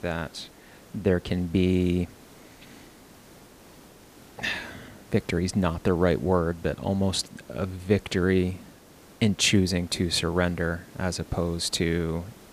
there can be victory is not the right word, but almost a victory in choosing to surrender as opposed to